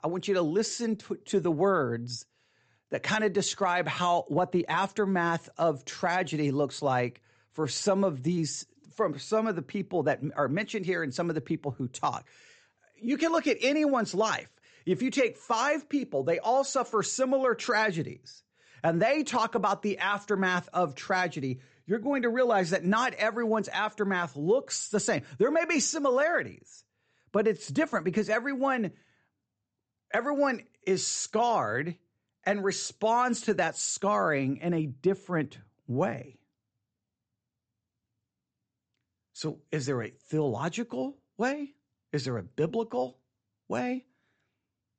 I want you to listen to, to the words that kind of describe how what the aftermath of tragedy looks like for some of these from some of the people that are mentioned here and some of the people who talk you can look at anyone's life if you take five people they all suffer similar tragedies and they talk about the aftermath of tragedy you're going to realize that not everyone's aftermath looks the same there may be similarities but it's different because everyone everyone is scarred and responds to that scarring in a different way so is there a theological way? Is there a biblical way?